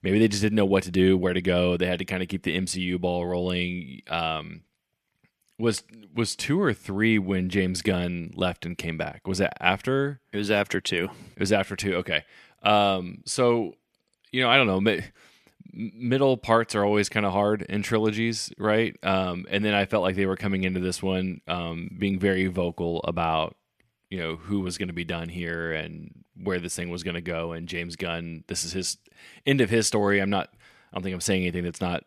maybe they just didn't know what to do, where to go. They had to kind of keep the MCU ball rolling. Um was was two or three when james gunn left and came back was that after it was after two it was after two okay um so you know i don't know M- middle parts are always kind of hard in trilogies right um and then i felt like they were coming into this one um being very vocal about you know who was going to be done here and where this thing was going to go and james gunn this is his end of his story i'm not i don't think i'm saying anything that's not